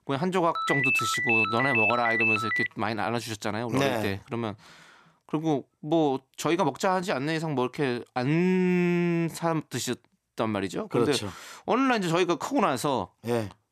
그냥 한 조각 정도 드시고 너네 먹어라 이러면서 이렇게 많이 나눠 주셨잖아요. 어릴 때. 네. 그러면 그리고 뭐 저희가 먹자 하지 않는 이상 뭐 이렇게 안사 드셨단 말이죠. 그런데 그렇죠. 런데 어느 날 이제 저희가 크고 나서 네.